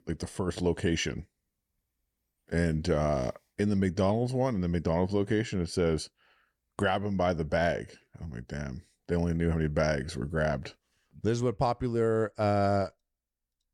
like the first location and uh in the mcdonald's one in the mcdonald's location it says grab them by the bag oh my like, damn they only knew how many bags were grabbed this is what popular uh,